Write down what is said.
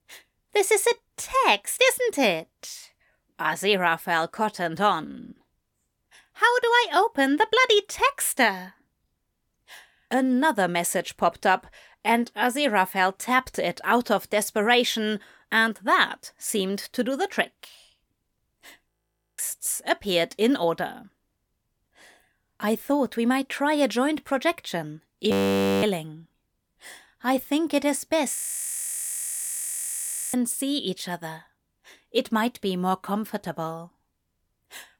This is a text, isn't it? Aziraphale cottoned on. How do I open the bloody texter? Another message popped up, and Aziraphale tapped it out of desperation, and that seemed to do the trick. texts appeared in order. I thought we might try a joint projection, if willing. I think it is best can see each other. It might be more comfortable.